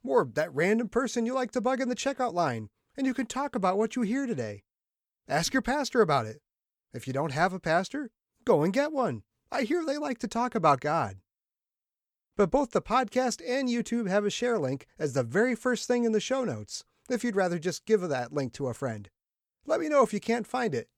or that random person you like to bug in the checkout line, and you can talk about what you hear today. Ask your pastor about it. If you don't have a pastor, go and get one. I hear they like to talk about God. But both the podcast and YouTube have a share link as the very first thing in the show notes, if you'd rather just give that link to a friend. Let me know if you can't find it